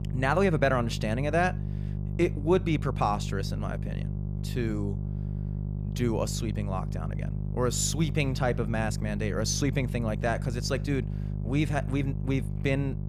now that we have a better understanding of that it would be preposterous in my opinion to do a sweeping lockdown again, or a sweeping type of mask mandate or a sweeping thing like that because it's like dude we've ha- we've we've been